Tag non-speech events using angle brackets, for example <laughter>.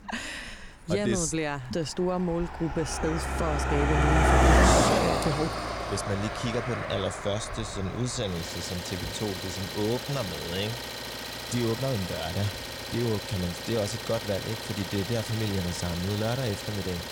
<laughs> <laughs> Jamen nu s- bliver det store målgruppe sted for at skabe nye forbrugsbehov. behov hvis man lige kigger på den allerførste sådan udsendelse, som TV2 ligesom åbner med, ikke? De åbner en lørdag. Det er jo kan man, det er også et godt valg, ikke? Fordi det, det er der, familien er samlet lørdag eftermiddag.